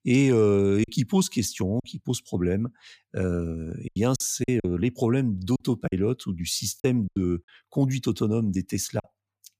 et, euh, et qui pose question, qui pose problème. Eh bien, c'est euh, les problèmes d'autopilote ou du système de conduite autonome des Tesla